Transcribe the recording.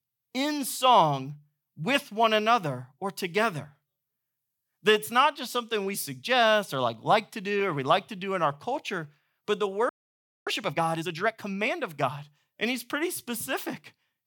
in song with one another or together that it's not just something we suggest or like, like to do or we like to do in our culture but the worship of God is a direct command of God. And He's pretty specific